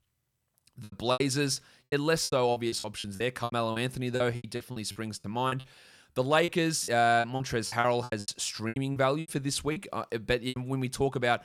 The Blazers, yeah, less so obvious options there. Carmelo Anthony, though, he definitely springs to mind. The Lakers, uh, Montrez Harrell has streaming value for this week. Uh, but yeah, when we talk about